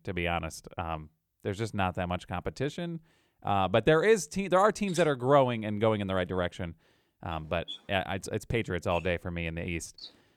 to be honest. Um, there's just not that much competition, uh, but there is team, There are teams that are growing and going in the right direction, um, but uh, it's, it's Patriots all day for me in the East.